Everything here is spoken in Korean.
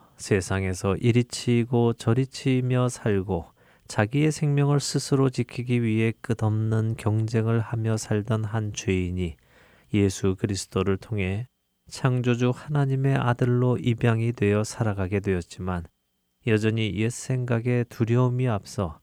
세상에서 이리치고 저리치며 살고 자기의 생명을 스스로 지키기 위해 끝없는 경쟁을 하며 살던 한 죄인이 예수 그리스도를 통해 창조주 하나님의 아들로 입양이 되어 살아가게 되었지만 여전히 옛 생각에 두려움이 앞서